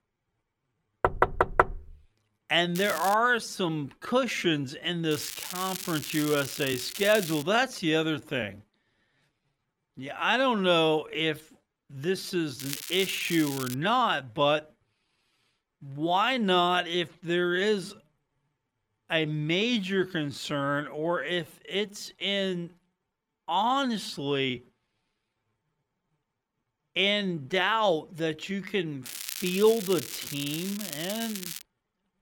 and there are some cushions in this conference usa schedule. that's the other thing. Yeah, i don't know if this is an issue or not, but why not if there is a major concern or if it's in honestly in doubt that you can feel the team? and